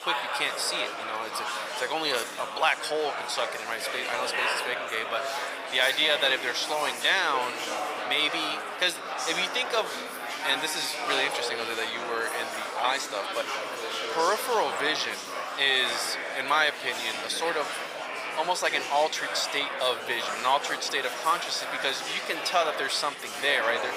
you can't see it. You know, it's a—it's like only a, a black hole can suck it in, right? Space—I know space is fake and gay, but the idea that if they're slowing down, maybe because if you think of—and this is really interesting—I was that you were in the eye stuff, but peripheral vision is, in my opinion, a sort of almost like an altered state of vision, an altered state of consciousness, because you can tell that there's something there, right? There,